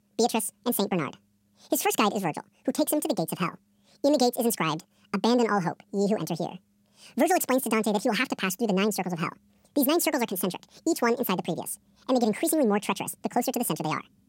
Beatrice, and Saint Bernard. His first guide is Virgil, who takes him to the gates of hell. In the gates is inscribed, Abandon all hope, ye who enter here. Virgil explains to Dante that he will have to pass through the nine circles of hell. These nine circles are concentric, each one inside the previous, and they get increasingly more treacherous the closer to the center they are.